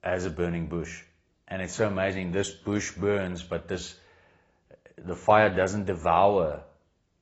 as a burning bush. And it's so amazing. This bush burns, but this the fire doesn't devour